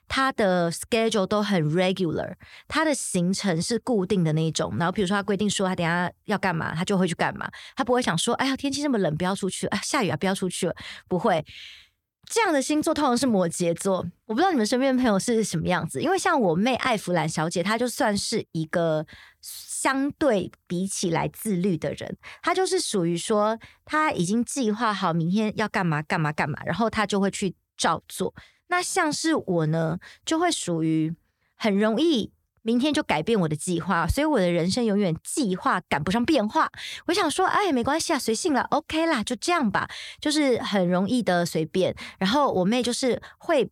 他的 schedule 都很 regular，他的行程是固定的那一种。然后比如说他规定说他等下要干嘛，他就会去干嘛，他不会想说，哎呀，天气这么冷，不要出去啊、哎，下雨啊，不要出去了，不会。这样的星座通常是摩羯座，我不知道你们身边的朋友是什么样子，因为像我妹艾弗兰小姐，她就算是一个相对比起来自律的人，她就是属于说，她已经计划好明天要干嘛干嘛干嘛，然后她就会去照做。那像是我呢，就会属于很容易。明天就改变我的计划，所以我的人生永远计划赶不上变化。我想说，哎，没关系啊，随性了，OK 啦，就这样吧，就是很容易的随便。然后我妹就是会